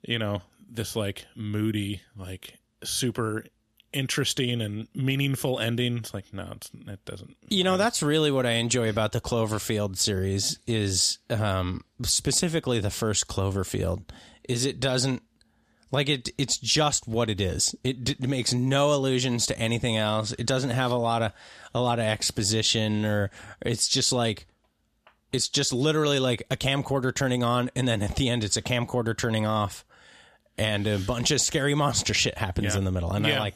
you know this like moody like super interesting and meaningful ending. It's like, no, it's, it doesn't. You know, that's really what I enjoy about the Cloverfield series is um, specifically the first Cloverfield is it doesn't like it. It's just what it is. It d- makes no allusions to anything else. It doesn't have a lot of a lot of exposition or it's just like it's just literally like a camcorder turning on. And then at the end, it's a camcorder turning off and a bunch of scary monster shit happens yeah. in the middle and yeah. i